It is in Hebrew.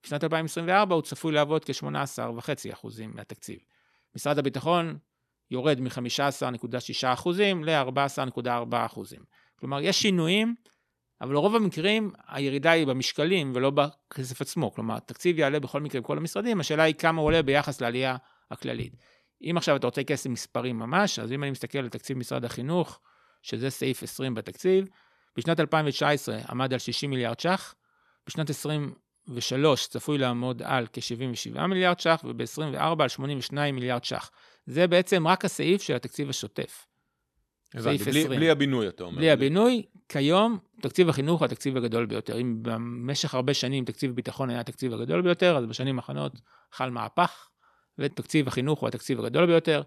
בשנת 2024 הוא צפוי לעבוד כ-18.5% מהתקציב. משרד הביטחון יורד מ-15.6% ל-14.4%. כלומר, יש שינויים. אבל לרוב המקרים הירידה היא במשקלים ולא בכסף עצמו. כלומר, התקציב יעלה בכל מקרה בכל המשרדים, השאלה היא כמה הוא עולה ביחס לעלייה הכללית. אם עכשיו אתה רוצה כסף מספרים ממש, אז אם אני מסתכל על תקציב משרד החינוך, שזה סעיף 20 בתקציב, בשנת 2019 עמד על 60 מיליארד ש"ח, בשנת 2023 צפוי לעמוד על כ-77 מיליארד ש"ח, וב-2024 על 82 מיליארד ש"ח. זה בעצם רק הסעיף של התקציב השוטף. הבנתי, 20. בלי, בלי הבינוי אתה אומר. בלי הבינוי, כיום תקציב החינוך הוא התקציב הגדול ביותר. אם במשך הרבה שנים תקציב ביטחון היה התקציב הגדול ביותר, אז בשנים הכנות חל מהפך, ותקציב החינוך הוא התקציב הגדול ביותר.